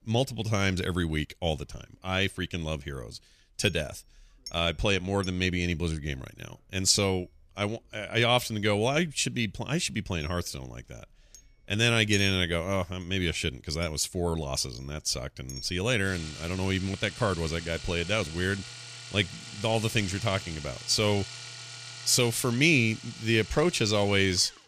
multiple times every week, all the time. I freaking love Heroes. To death, uh, I play it more than maybe any Blizzard game right now, and so I w- I often go, well, I should be pl- I should be playing Hearthstone like that, and then I get in and I go, oh, maybe I shouldn't because that was four losses and that sucked and see you later and I don't know even what that card was that guy played that was weird, like all the things you're talking about. So, so for me the approach is always,